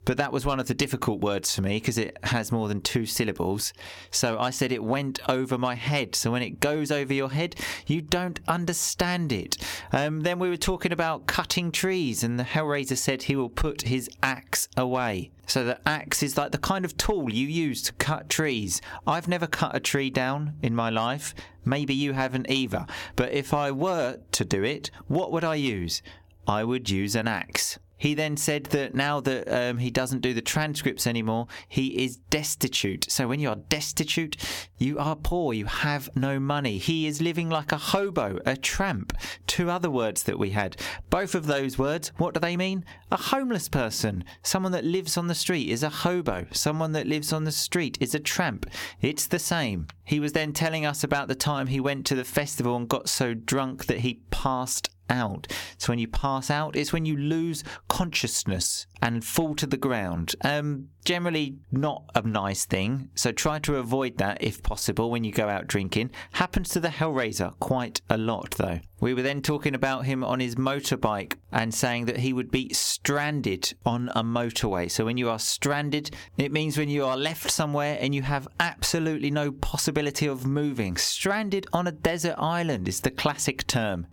But that was one of the difficult words for me because it has more than two syllables. So I said it went over my head. So when it goes over your head, you don't understand it. Um, then we were talking about cutting trees, and the Hellraiser said he will put his axe away. So the axe is like the kind of tool you use to cut trees. I've never cut a tree down in my life. Maybe you haven't either, but if I were to do it, what would I use? I would use an axe. He then said that now that um, he doesn't do the transcripts anymore, he is destitute. So when you are destitute, you are poor, you have no money. He is living like a hobo, a tramp. Two other words that we had. Both of those words, what do they mean? A homeless person. Someone that lives on the street is a hobo. Someone that lives on the street is a tramp. It's the same. He was then telling us about the time he went to the festival and got so drunk that he passed out. So when you pass out, it's when you lose consciousness and fall to the ground. Um Generally, not a nice thing, so try to avoid that if possible when you go out drinking. Happens to the Hellraiser quite a lot though. We were then talking about him on his motorbike and saying that he would be stranded on a motorway. So when you are stranded, it means when you are left somewhere and you have absolutely no possibility of moving. Stranded on a desert island is the classic term